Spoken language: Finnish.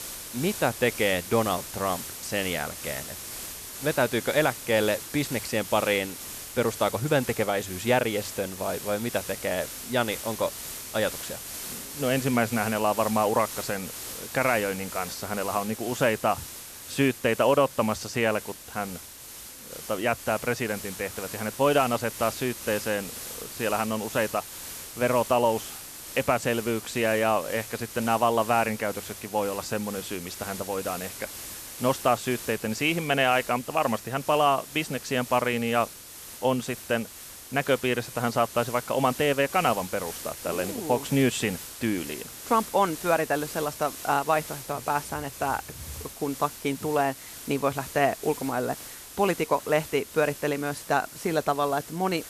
mitä tekee Donald Trump sen jälkeen? Et vetäytyykö eläkkeelle bisneksien pariin? Perustaako hyväntekeväisyysjärjestön vai, vai mitä tekee? Jani, onko ajatuksia? No Ensimmäisenä hänellä on varmaan urakkasen käräjoinnin kanssa. Hänellä on niin useita syytteitä odottamassa siellä, kun hän jättää presidentin tehtävät ja hänet voidaan asettaa syytteeseen. Siellähän on useita verotalousepäselvyyksiä ja ehkä sitten nämä vallan väärinkäytöksetkin voi olla semmoinen syy, mistä häntä voidaan ehkä nostaa syytteitä. Niin siihen menee aikaa, mutta varmasti hän palaa bisneksien pariin ja on sitten näköpiirissä, että hän saattaisi vaikka oman TV-kanavan perustaa tälleen, uh. niin kuin Fox Newsin tyyliin. Trump on pyöritellyt sellaista vaihtoehtoa päässään, että kun takkiin tulee, niin voisi lähteä ulkomaille. lehti pyöritteli myös sitä sillä tavalla, että moni